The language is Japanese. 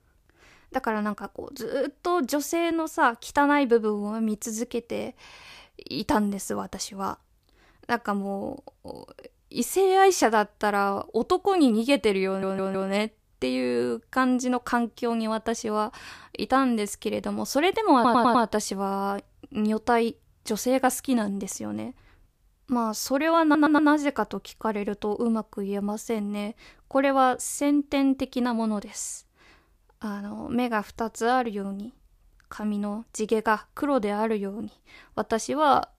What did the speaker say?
。だからなんかこう、ずっと女性のさ、汚い部分を見続けていたんです、私は。なんかもう、異性愛者だったら男に逃げてるよねっていう感じの環境に私はいたんですけれどもそれでも私は女体女性が好きなんですよねまあそれはなぜかと聞かれるとうまく言えませんねこれは先天的なものですあの目が2つあるように髪の地毛が黒であるように私は